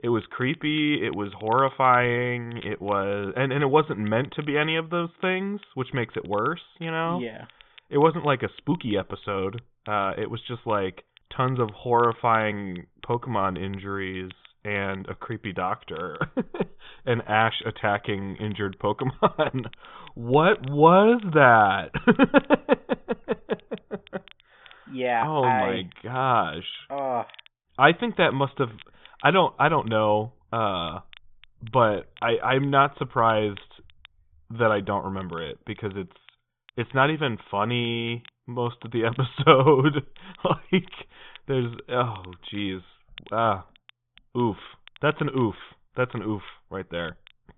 it was creepy it was horrifying it was and, and it wasn't meant to be any of those things which makes it worse you know yeah it wasn't like a spooky episode uh, it was just like tons of horrifying Pokemon injuries and a creepy doctor and Ash attacking injured Pokemon. What was that? yeah. Oh I, my gosh. Uh, I think that must have I don't I don't know, uh but I, I'm not surprised that I don't remember it because it's it's not even funny. Most of the episode, like there's, oh, jeez, ah, uh, oof, that's an oof, that's an oof right there.